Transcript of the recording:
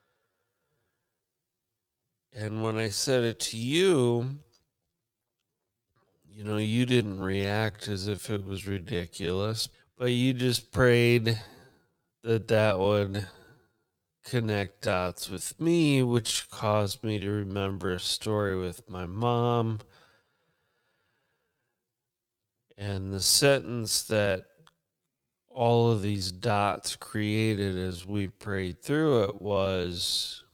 And when I said it to you, you know, you didn't react as if it was ridiculous, but you just prayed that that would connect dots with me, which caused me to remember a story with my mom. And the sentence that all of these dots created as we prayed through it was